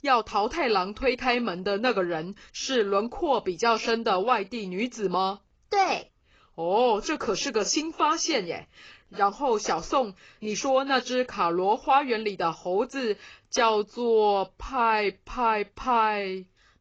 要桃太郎推开门的那个人是轮廓比较深的外地女子吗？对。哦，这可是个新发现耶。然后小宋，你说那只卡罗花园里的猴子叫做派派派